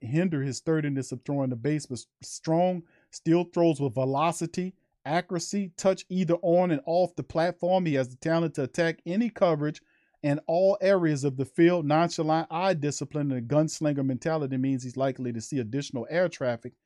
hinder his sturdiness of throwing the base, but strong, still throws with velocity, accuracy, touch either on and off the platform. He has the talent to attack any coverage and all areas of the field. Nonchalant eye discipline and a gunslinger mentality means he's likely to see additional air traffic.